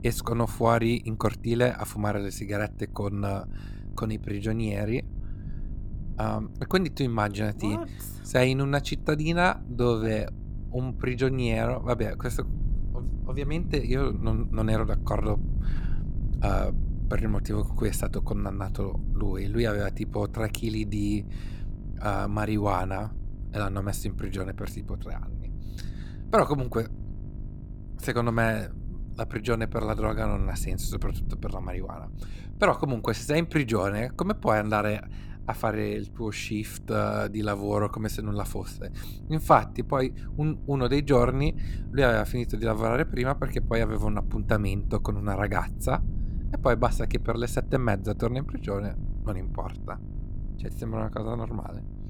escono fuori in cortile a fumare le sigarette con, con i prigionieri. Um, e Quindi tu immaginati, What? sei in una cittadina dove un prigioniero, vabbè, questo, ov- ovviamente io non, non ero d'accordo uh, per il motivo con cui è stato condannato lui, lui aveva tipo 3 kg di uh, marijuana. E l'hanno messo in prigione per tipo tre anni. Però, comunque, secondo me, la prigione per la droga non ha senso, soprattutto per la marijuana. Però, comunque, se sei in prigione, come puoi andare a fare il tuo shift di lavoro come se non la fosse? Infatti, poi un, uno dei giorni lui aveva finito di lavorare prima perché poi aveva un appuntamento con una ragazza, e poi basta che per le sette e mezza torni in prigione. Non importa, cioè, ti sembra una cosa normale.